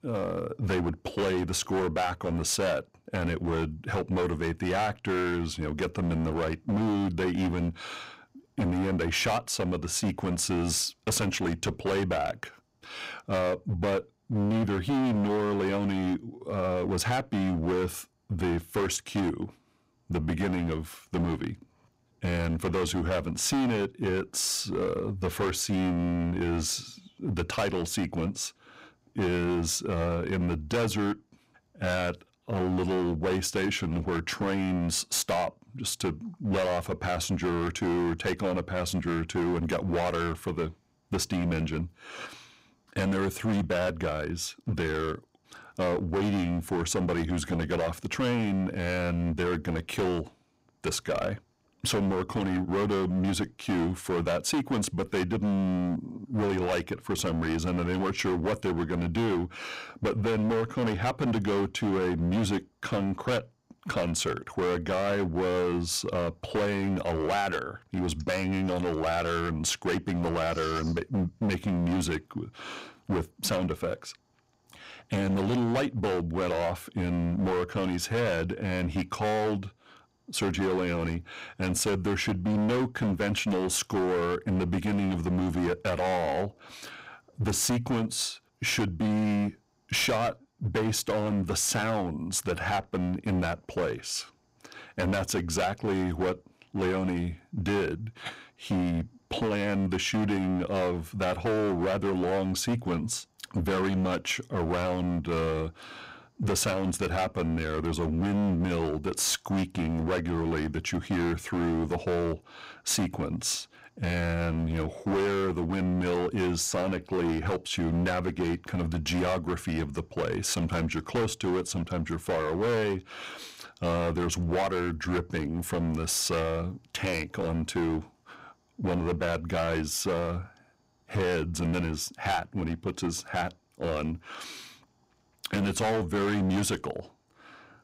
they would play the score back on the set, and it would help motivate the actors. You know, get them in the right mood. They even, in the end, they shot some of the sequences essentially to playback, uh, but. Neither he nor Leone uh, was happy with the first cue, the beginning of the movie. And for those who haven't seen it, it's uh, the first scene is the title sequence is uh, in the desert at a little way station where trains stop just to let off a passenger or two or take on a passenger or two and get water for the the steam engine. And there are three bad guys there uh, waiting for somebody who's going to get off the train and they're going to kill this guy. So Morricone wrote a music cue for that sequence, but they didn't really like it for some reason and they weren't sure what they were going to do. But then Morricone happened to go to a music concrète. Concert where a guy was uh, playing a ladder. He was banging on a ladder and scraping the ladder and ma- making music with sound effects. And the little light bulb went off in Morricone's head, and he called Sergio Leone and said there should be no conventional score in the beginning of the movie at, at all. The sequence should be shot based on the sounds that happen in that place. And that's exactly what Leone did. He planned the shooting of that whole rather long sequence very much around uh, the sounds that happen there. There's a windmill that's squeaking regularly that you hear through the whole sequence. And you know where the windmill is sonically helps you navigate kind of the geography of the place. Sometimes you're close to it, sometimes you're far away. Uh, there's water dripping from this uh, tank onto one of the bad guys' uh, heads, and then his hat when he puts his hat on. And it's all very musical.